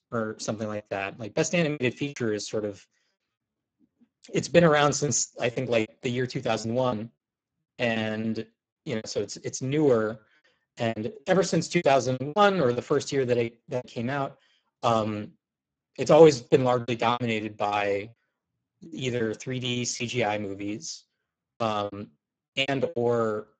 or something like that. Like Best Animated Feature is sort of it's been around since I think like the year two thousand one, and you know, so it's it's newer. And ever since two thousand one or the first year that it that it came out. Um, it's always been largely dominated by either three D CGI movies, um, and or